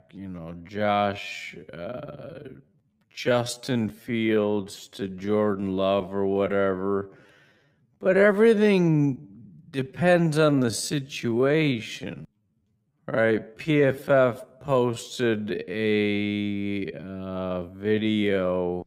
you know, Josh uh, Justin Fields to Jordan Love or whatever. But everything depends on the situation, right? PFF posted a uh, video,